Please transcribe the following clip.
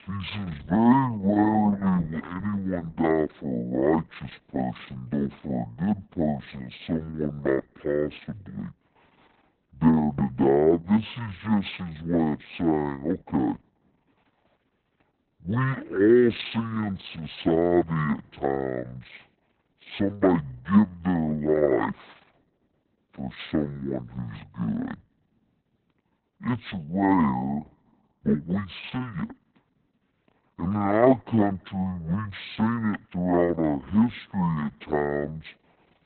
He says, Very rarely will anyone die for a righteous person, though for a good person, someone might possibly dare to die. This is just his way of saying, Okay, we all see in society at times somebody give their life for someone who's good. It's rare, but we see it. And in our country, we've seen it throughout our history at times,